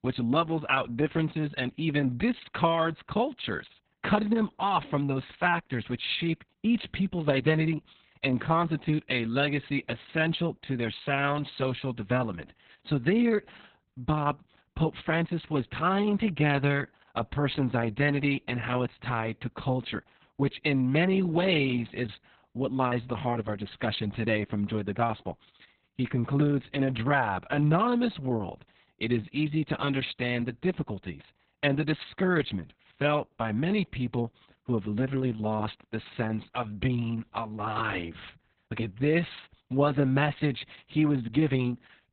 which levels out differences and even discards cultures, cutting them off from those factors which shape each people's identity and constitute a legacy essential to their sound social development. So, there, Bob, Pope Francis was tying together a person's identity and how it's tied to culture, which in many ways is what lies at the heart of our discussion today from Joy the Gospel. He concludes, in a drab, anonymous world, it is easy to understand the difficulties and the discouragement felt by many people who have literally lost the sense of being alive. Okay, this was a message he was giving